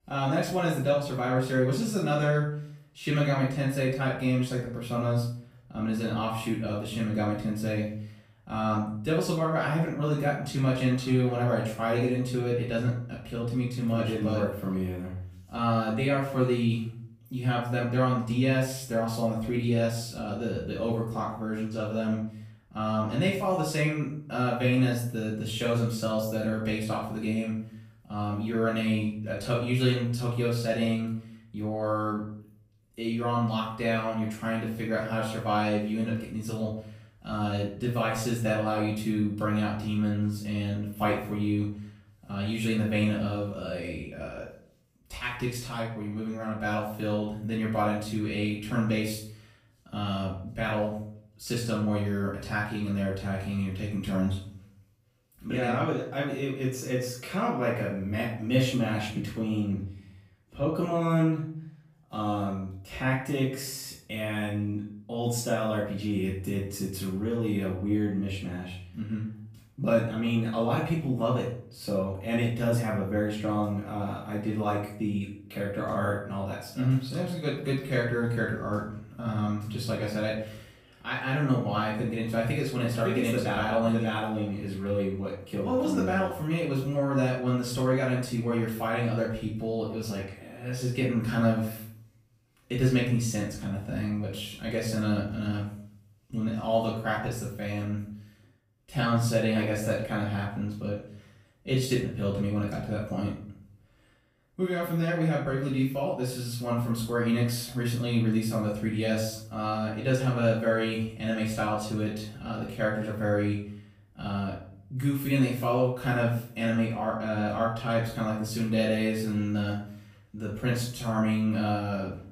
next one is the Devil Survivor series, which is another Shimagami Tensei type game, just like the personas. Um it is an offshoot of the Shimagami Tensei. Um, Devil Survivor, I haven't really gotten too much into. Whenever I try to get into it, it doesn't appeal to me too much. It didn't but, work for me either. Uh, they are for the. You have them. They're on the DS. They're also on the 3DS. Uh, the the overclock versions of them, um, and they follow the same uh, vein as the, the shows themselves that are based off of the game. Um, you're in a, a to- usually in a Tokyo setting. You're you're on lockdown. You're trying to figure out how to survive. You end up getting these little. Uh, devices that allow you to bring out demons and fight for you, uh, usually in the vein of a uh, tactics type, where you're moving around a battlefield. Then you're brought into a turn-based uh, battle system where you're attacking and they're attacking. And you're taking turns. But yeah, again, I would. I it, it's it's kind of like a mishmash between Pokemon um, tactics and old style rpg it, it, it's really a weird mishmash mm-hmm. but i mean a lot of people love it so and it does have a very strong uh, i did like the character art and all that stuff mm-hmm. so that was a good good character character and art um, just like i said I, I i don't know why i couldn't get into it i think it's when it started getting the into battling the, the battling is really what killed well it, for it wasn't me the battle well. for me it was more that when the story got into where you're fighting other people it was like eh, this is getting kind of it doesn't make any sense, kind of thing, which I guess in a in a when all the crap hits the fan, town setting, I guess that kind of happens. But it just didn't appeal to me when it got to that point. Moving on from there, we have Bravely Default. This is one from Square Enix, recently released on the 3DS. Uh, it does have a very anime style to it. Uh, the characters are very uh, goofy, and they follow kind of anime art uh, archetypes, kind of like the Sundeades and the the Prince Charming. Uh,